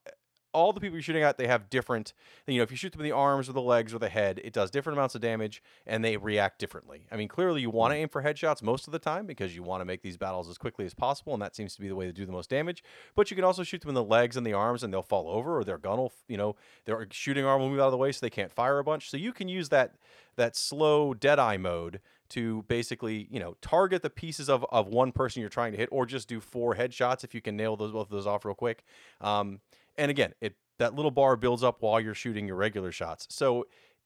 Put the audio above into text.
all the people you're shooting at they have different you know if you shoot them in the arms or the legs or the head it does different amounts of damage and they react differently i mean clearly you want to aim for headshots most of the time because you want to make these battles as quickly as possible and that seems to be the way to do the most damage but you can also shoot them in the legs and the arms and they'll fall over or their gun will you know their shooting arm will move out of the way so they can't fire a bunch so you can use that that slow dead eye mode to basically you know target the pieces of of one person you're trying to hit or just do four headshots if you can nail those both of those off real quick um, and again, it, that little bar builds up while you're shooting your regular shots. So,